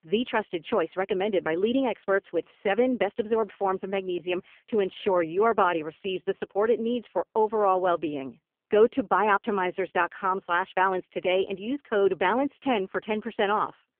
the trusted choice recommended by leading experts with 7 best absorbed forms of magnesium to ensure your body receives the support it needs for overall well-being go to biooptimizers.com slash balance today and use code balance10 for 10% off